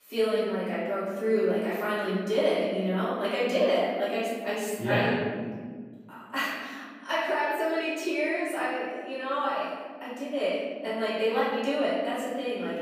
feeling like I broke through, like I finally did it, you know? Like I did it. Like I I, yeah. I, I, I cried so many tears. I, you know, I, I did it. And like they let me do it. That's the thing.